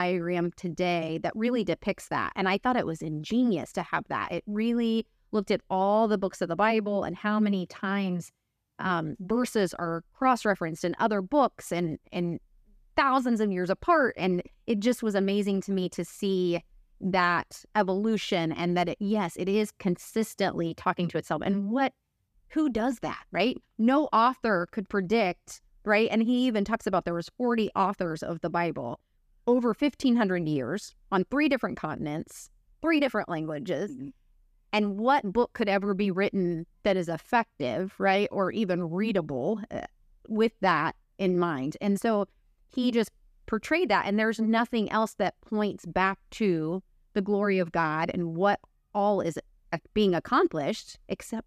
today that really depicts that and i thought it was ingenious to have that it really looked at all the books of the bible and how many times um, verses are cross-referenced in other books and in thousands of years apart and it just was amazing to me to see that evolution and that it, yes it is consistently talking to itself and what who does that right no author could predict right and he even talks about there was 40 authors of the bible over 1500 years on three different continents three different languages and what book could ever be written that is effective right or even readable with that in mind and so he just portrayed that and there's nothing else that points back to the glory of god and what all is it. Being accomplished, except